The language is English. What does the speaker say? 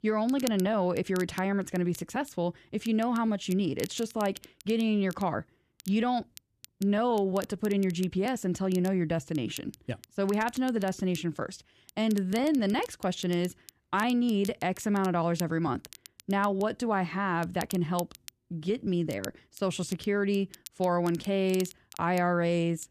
you're only going to know if your retirement's going to be successful if you know how much you need it's just like getting in your car you don't know what to put in your gps until you know your destination yeah. so we have to know the destination first and then the next question is i need x amount of dollars every month now, what do I have that can help get me there? Social Security, 401ks, IRAs,